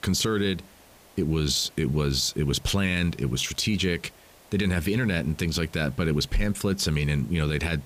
concerted. It was it was it was planned. It was strategic. They didn't have the internet and things like that, but it was pamphlets. I mean, and you know they'd had